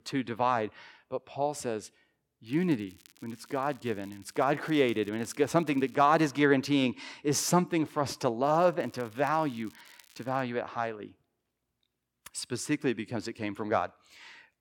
to divide but paul says unity when it's god-given and it's god-created and it's something that god is guaranteeing is something for us to love and to value to value it highly specifically because it came from god